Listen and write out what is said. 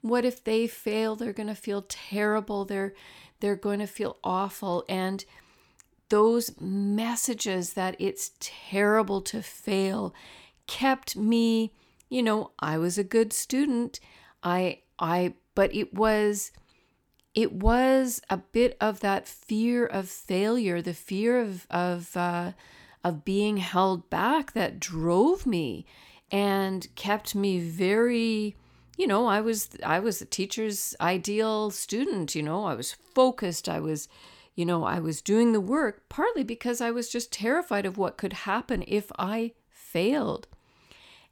what if they fail they're gonna feel terrible they're they're gonna feel awful and those messages that it's terrible to fail kept me, you know, I was a good student. I I but it was it was a bit of that fear of failure, the fear of of uh, of being held back that drove me and kept me very, you know, I was I was the teacher's ideal student, you know, I was focused, I was, you know, I was doing the work partly because I was just terrified of what could happen if I failed.